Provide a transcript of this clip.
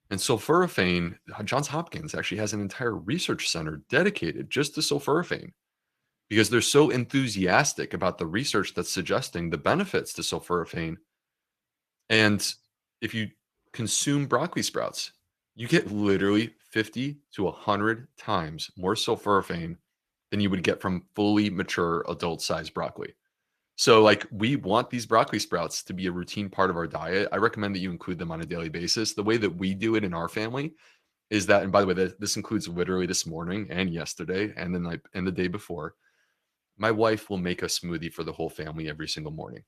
And sulforaphane, Johns Hopkins actually has an entire research center dedicated just to sulforaphane because they're so enthusiastic about the research that's suggesting the benefits to sulforaphane. And if you consume broccoli sprouts, you get literally 50 to 100 times more sulforaphane than you would get from fully mature adult sized broccoli. So, like, we want these broccoli sprouts to be a routine part of our diet. I recommend that you include them on a daily basis. The way that we do it in our family is that, and by the way, this includes literally this morning and yesterday and then night and the day before. My wife will make a smoothie for the whole family every single morning,